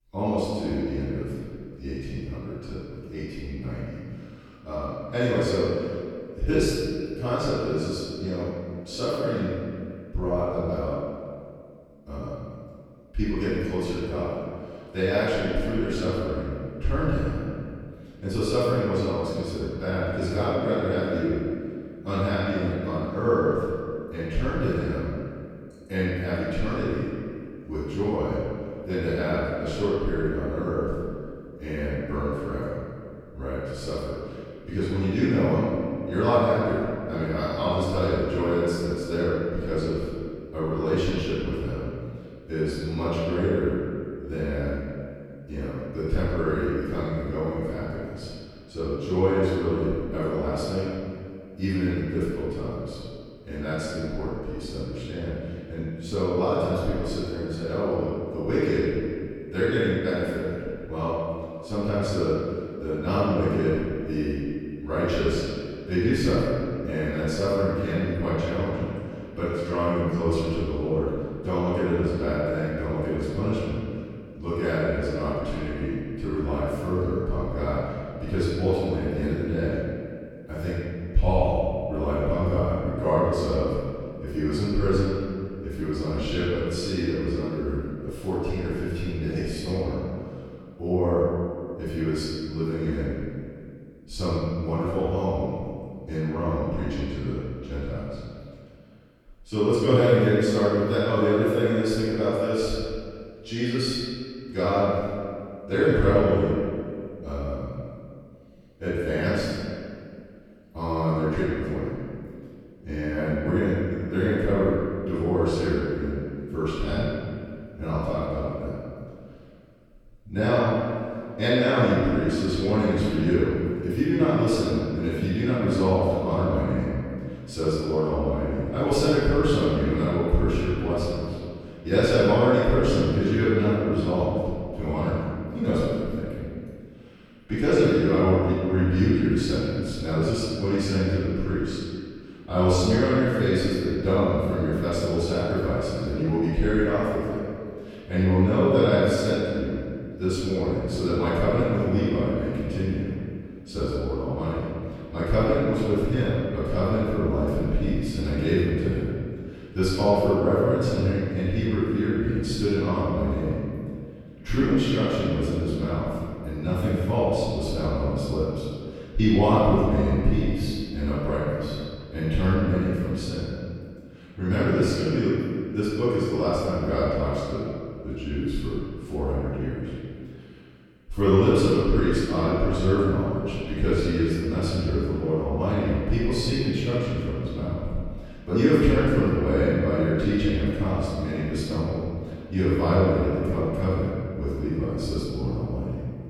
almost to the end of the 1800s to like 1890. Um, anyway, so his concept is is you know suffering brought about um, people getting closer to God. They actually through their suffering turned to Him, and so suffering wasn't always considered bad because God would rather have you unhappy on earth and turn to him and have eternity with joy than to have a short period on earth and burn forever right to suffer because when you do know him you're a lot happier i mean I, i'll just tell you the joy that's that's there because of a relationship with him is much greater than you know the temporary the coming and going of happiness so joy is really everlasting even in the difficult times. And that's the important piece to understand. And so a lot of times people sit there and say, Oh, well the, the wicked, they're getting benefited. Well, sometimes the the non wicked, the righteous, they do suffer. And that suffering can be quite challenging. But it's drawing them closer to the Lord. Don't look at it as a bad thing. Don't look at it as punishment. Look at it as an opportunity to rely further upon God. Because ultimately at the end of the day, I think Paul relied upon God, regardless of if he was in prison, if he was on a ship at sea that was under a 14 or 15 day storm, or if he was living in some wonderful home in Rome preaching to the Gentiles. So let's go ahead and get started with that. Oh, the other thing is think about this Jesus, God, they're incredibly um, advanced on their treatment of women. And we're going to they're going to cover divorce here in verse 10 and I'll talk about it then. Now, and now you priests, this warning is for you. If you do not listen and if you do not resolve to honor my name, says the Lord Almighty, I will send a curse on you and I will curse your blessings. Yes, I have already cursed them because you have not resolved to honor me. He knows what they're thinking. Because of you, I will be rebuke your descendants. Now, this is what he's saying to the priest I will smear on your faces the dung from your festival sacrifices, and you will be carried off with it. And you will know that I have sent you this warning, so that my covenant with Levi may continue, says the Lord Almighty. My covenant was with him, a covenant for life and peace, and I gave them to him. This called for reverence, and he, and he revered me and stood in awe of my name. True instruction was in his mouth and nothing false was found on his lips. He walked with me in peace and uprightness and turned many from sin. Remember this is going to be the, this book is the last time God talks to the Jews for 400 years. For the lips of a priest ought to preserve knowledge because he is the messenger of the Lord Almighty and people seek instruction from his mouth. But you have turned from the way and by your teaching have caused many to stumble. You have violated the co- covenant with Levi says the Lord Almighty.